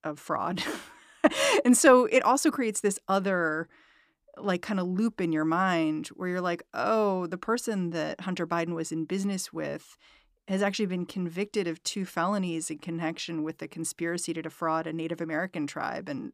of fraud and so it also creates this other like kind of loop in your mind where you're like oh the person that hunter biden was in business with has actually been convicted of two felonies in connection with the conspiracy to defraud a native american tribe and